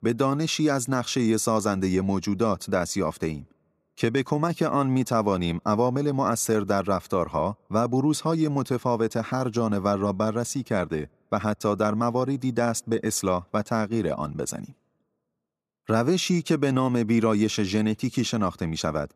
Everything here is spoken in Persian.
به دانشی از نقشه سازنده موجودات دست ایم که به کمک آن می عوامل مؤثر در رفتارها و بروزهای متفاوت هر جانور را بررسی کرده و حتی در مواردی دست به اصلاح و تغییر آن بزنیم. روشی که به نام ویرایش ژنتیکی شناخته می شود